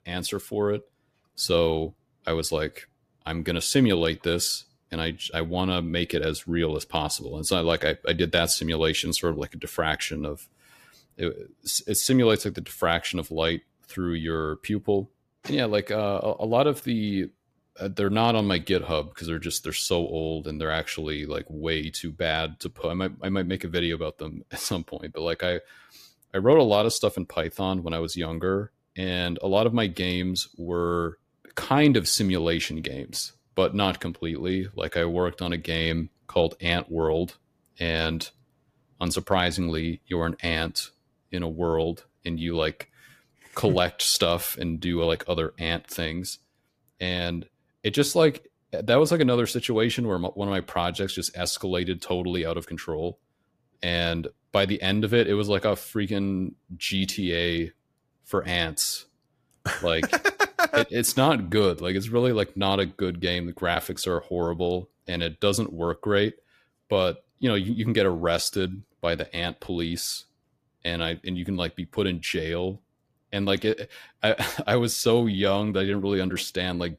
answer for it so I was like I'm going to simulate this and I I want to make it as real as possible and so I like I, I did that simulation sort of like a diffraction of it, it simulates like the diffraction of light through your pupil. And yeah, like uh, a lot of the, uh, they're not on my github because they're just, they're so old and they're actually like way too bad to put. i might, I might make a video about them at some point, but like I, I wrote a lot of stuff in python when i was younger and a lot of my games were kind of simulation games, but not completely. like i worked on a game called ant world and, unsurprisingly, you're an ant in a world and you like collect stuff and do like other ant things and it just like that was like another situation where my, one of my projects just escalated totally out of control and by the end of it it was like a freaking gta for ants like it, it's not good like it's really like not a good game the graphics are horrible and it doesn't work great but you know you, you can get arrested by the ant police and, I, and you can like be put in jail and like it, i i was so young that i didn't really understand like